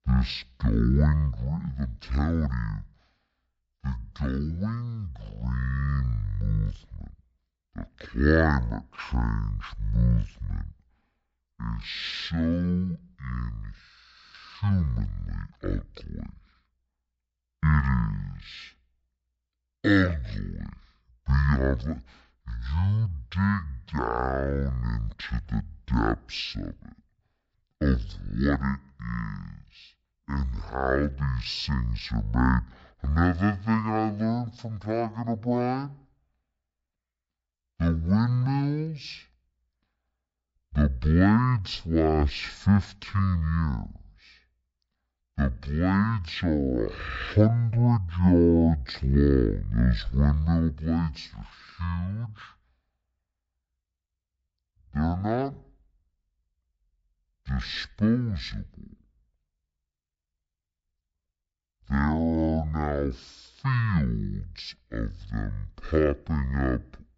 This going green, I'm telling you, the going green movement the climate change movement is so inhumanly ugly it is ugly beyond. you dig down into the depths of it of what it is and how these things are made another thing i learned from talking to brian the windmills the blades last fifteen years the blades are a hundred yards long those windmill blades are huge they're not disposable. There are now fields of them popping up